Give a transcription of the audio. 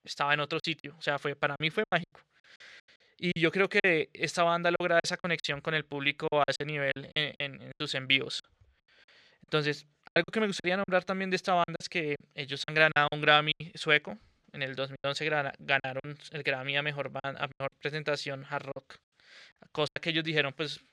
estaba en otro sitio o sea fue para mí fue mágico y yo creo que esta banda logrado esa conexión con el público a ese nivel en, en, en sus envíos entonces algo que me gustaría nombrar también de esta banda es que ellos han ganado un Grammy sueco en el 2011 gran, ganaron el Grammy a mejor, band, a mejor presentación a rock. Cosa que ellos dijeron, pues